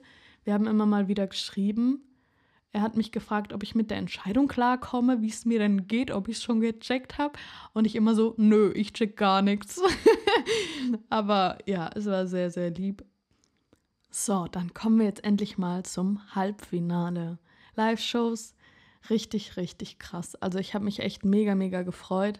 Wir haben immer mal wieder geschrieben. Er hat mich gefragt, ob ich mit der Entscheidung klarkomme, wie es mir denn geht, ob ich es schon gecheckt habe. Und ich immer so: Nö, ich check gar nichts. Aber ja, es war sehr, sehr lieb. So, dann kommen wir jetzt endlich mal zum Halbfinale. Live-Shows, richtig, richtig krass. Also ich habe mich echt mega, mega gefreut,